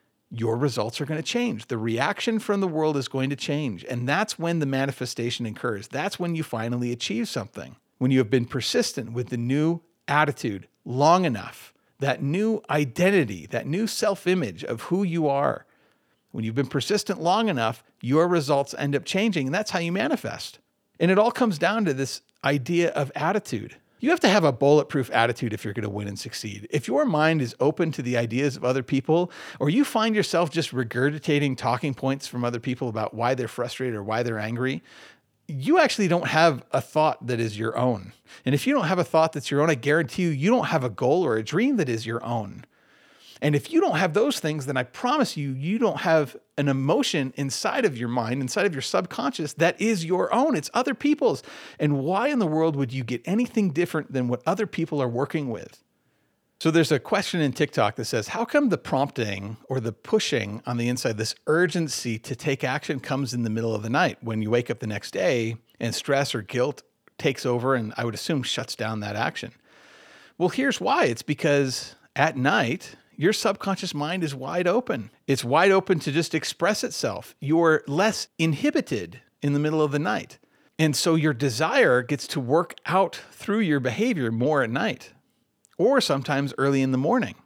Your results are going to change. The reaction from the world is going to change. And that's when the manifestation occurs. That's when you finally achieve something. When you have been persistent with the new attitude long enough, that new identity, that new self image of who you are, when you've been persistent long enough, your results end up changing. And that's how you manifest. And it all comes down to this idea of attitude. You have to have a bulletproof attitude if you're gonna win and succeed. If your mind is open to the ideas of other people, or you find yourself just regurgitating talking points from other people about why they're frustrated or why they're angry, you actually don't have a thought that is your own. And if you don't have a thought that's your own, I guarantee you, you don't have a goal or a dream that is your own. And if you don't have those things, then I promise you, you don't have an emotion inside of your mind, inside of your subconscious that is your own. It's other people's. And why in the world would you get anything different than what other people are working with? So there's a question in TikTok that says, How come the prompting or the pushing on the inside, this urgency to take action comes in the middle of the night when you wake up the next day and stress or guilt takes over and I would assume shuts down that action? Well, here's why it's because at night, your subconscious mind is wide open. It's wide open to just express itself. You're less inhibited in the middle of the night. And so your desire gets to work out through your behavior more at night or sometimes early in the morning.